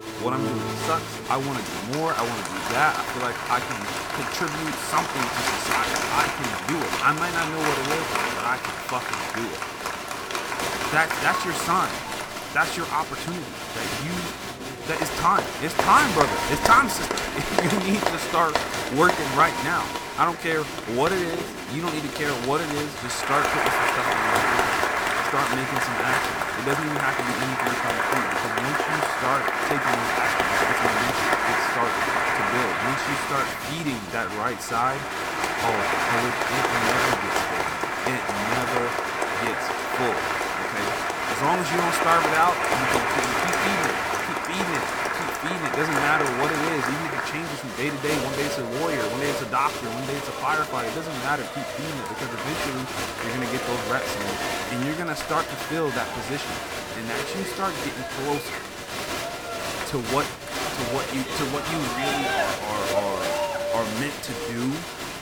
What I'm doing sucks. I want to do more. I want to do that. I feel like I can contribute something to society. I can do it. I might not know what it is, but I can fucking do it." That's that's your sign. That's your opportunity that you that is time it's time brother it's time sister you need to start working right now i don't care what it is you don't need to care what it is just start putting some stuff down on paper start making some actions it doesn't even have to be anything concrete because once you start taking those actions it's momentous it starts to build once you start feeding that right side oh oh it it never gets full it never gets full okay as long as you don't starve it out you can keep you keep feeding it Keep feeding it and keep feeding it. Doesn't matter what it is, even if it changes from day to day. One day it's a lawyer, one day it's a doctor, one day it's a firefighter. It doesn't matter. Keep feeding it because eventually you're gonna get those reps in and you're gonna start to fill that position. And as you start getting closer to what to what you to what you really are are are are meant to do.